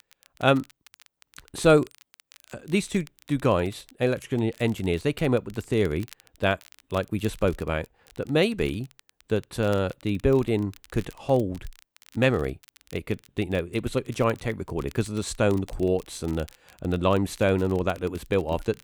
Um. So uh, these two two guys, electrical engineers, they came up with the theory that, like we just spoke about, that maybe. That uh, the building could hold memory. It could, you know, it was like a giant tape recorder because of the stone, the quartz, and the and the limestone and all that that was built off. That